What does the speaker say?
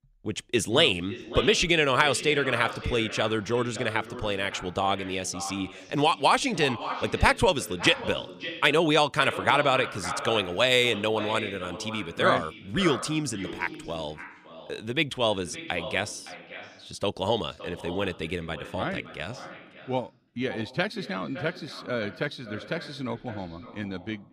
Which is lame, no. but Michigan and Ohio State are going to have to play each other. Georgia's going to have to play an actual dog in the SEC, and wa- Washington, like the Pac-12, is legit. Bill, I know we all kind of forgot about it because it's going away and no one wanted it on TV, but there right. are real teams in the Pac-12. Uh, the Big Twelve is, I guess, it's just Oklahoma, and if they win it, they get in by default, right. I guess. Well, yeah, is Texas now in Texas? Uh, Texas, there's Texas and Oklahoma in the Big